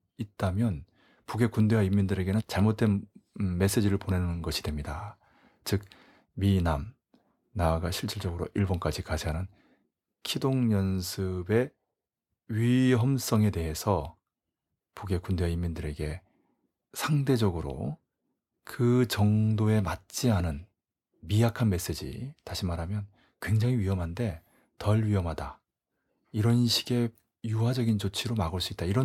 있다면, 북의 군대와 인민들에게는 잘못된 메시지를 보내는 것이 됩니다. 즉, 미남, 나아가 실질적으로 일본까지 가세하는, 키동 연습의 위험성에 대해서, 북의 군대와 인민들에게 상대적으로 그 정도에 맞지 않은, 미약한 메시지 다시 말하면 굉장히 위험한데 덜 위험하다 이런 식의 유화적인 조치로 막을 수 있다